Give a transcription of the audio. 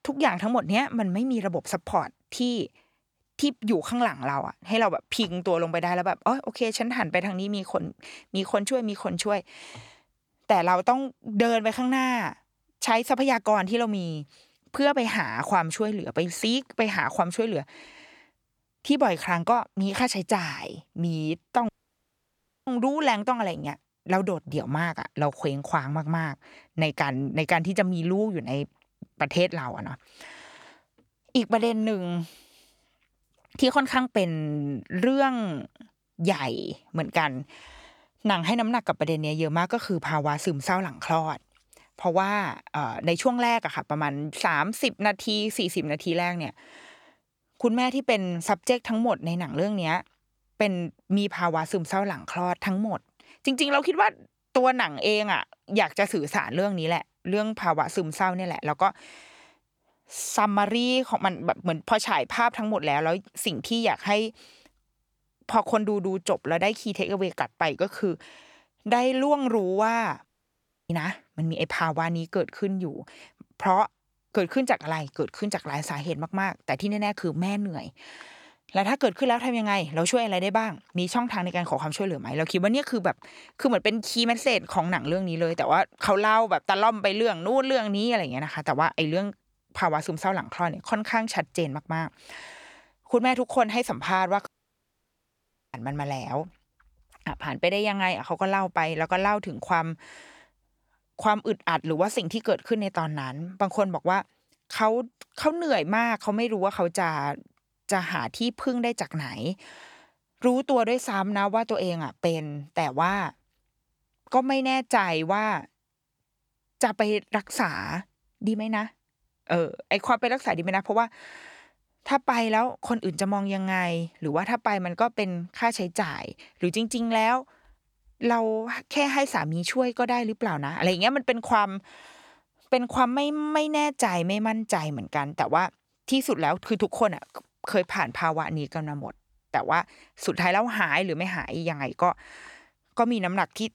ทุกอย่างทั้งหมดเนี้ยมันไม่มีระบบสปอร์ตที่ที่อยู่ข้างหลังเราอะให้เราแบบพิงตัวลงไปได้แล้วแบบโอ,โอเคฉันหันไปทางนี้มีคนมีคนช่วยมีคนช่วยแต่เราต้องเดินไปข้างหน้าใช้ทรัพยากรที่เรามีเพื่อไปหาความช่วยเหลือไปซีกไปหาความช่วยเหลือที่บ่อยครั้งก็มีค่า,ชาใช้จ่ายมีต้ององรู้แรงต้องอะไรย่างเงี้ยเราโดดเดี่ยวมากอ่ะเราเควงคว้างมากๆในการในการที่จะมีลูกอยู่ในประเทศเราอ่ะเนาะอีกประเด็นหนึ่งที่ค่อนข้างเป็นเรื่องใหญ่เหมือนกันหนังให้น้ำหนักกับประเด็นนี้เยอะมากก็คือภาวะซึมเศร้าหลังคลอดเพราะว่าในช่วงแรกอะค่ะประมาณสามสิบนาทีสี่สิบนาทีแรกเนี่ยคุณแม่ที่เป็น subject ทั้งหมดในหนังเรื่องนี้เป็นมีภาวะซึมเศร้าหลังคลอดทั้งหมดจริงๆเราคิดว่าตัวหนังเองอะ่ะอยากจะสื่อสารเรื่องนี้แหละเรื่องภาวะซึมเศร้าเนี่แหละแล้วก็ซัมมารีของมันแบบเหมือนพอฉายภาพทั้งหมดแล้วแล้วสิ่งที่อยากให้พอคนดูดูจบแล้วได้คียเทเกเวกัดไปก็คือได้ร่วงรู้ว่าี้นะมันมีไอ้ภาวะนี้เกิดขึ้นอยู่เพราะเกิดขึ้นจากอะไรเกิดขึ้นจากหลายสาเหตุมากๆแต่ที่แน่ๆคือแม่เหนื่อยแล้วถ้าเกิดขึ้นแล้วทํายังไงเราช่วยอะไรได้บ้างมีช่องทางในการขอความช่วยเหลือไหมเราคีดว่านี่คือแบบคือเหมือนเป็นคีย์แมสเซจของหนังเรื่องนี้เลยแต่ว่าเขาเล่าแบบตะล่อมไปเรื่องนู่นเรื่องนี้อะไรเงี้ยนะคะแต่ว่าไอ้เรื่องภาวะซึมเศร้าหลังคลอดเนี่ยค่อนข้างชัดเจนมากๆคุณแม่ทุกคนให้สัมภาษณ์ว่าเคานมันมาแล้วอผ่านไปได้ยังไงเขาก็เล่าไปแล้วก็เล่าถึงความความอึดอัดหรือว่าสิ่งที่เกิดขึ้นในตอนนั้นบางคนบอกว่าเขาเขาเหนื่อยมากเขาไม่รู้ว่าเขาจะจะหาที่พึ่งได้จากไหนรู้ตัวด้วยซ้ำนะว่าตัวเองอ่ะเป็นแต่ว่าก็ไม่แน่ใจว่าจะไปรักษาดีไหมนะเออไอ้ความไปรักษาดีไหมนะเพราะว่าถ้าไปแล้วคนอื่นจะมองยังไงหรือว่าถ้าไปมันก็เป็นค่าใช้จ่ายหรือจริงๆแล้วเราแค่ให้สามีช่วยก็ได้หรือเปล่านะอะไรเงี้ยมันเป็นความเป็นความไม่ไม่แน่ใจไม่มั่นใจเหมือนกันแต่ว่าที่สุดแล้วคือทุกคนอ่ะเคยผ่านภาวะนี้กันมาหมดแต่ว่าสุดท้ายแล้วหายหรือไม่หายยังไงก็ก็มีน้ำหนักที